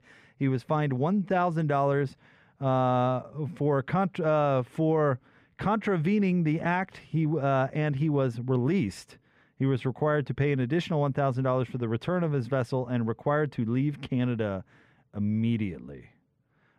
He was fined $1,000 uh, for, contra- uh, for contravening the act he, uh, and he was released. He was required to pay an additional $1,000 for the return of his vessel and required to leave Canada immediately.